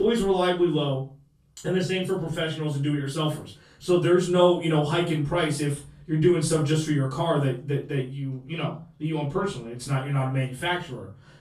reliably low and the same for professionals and do it yourselfers so there's no you know hike in price if you're doing stuff just for your car that that, that you you know that you own personally it's not you're not a manufacturer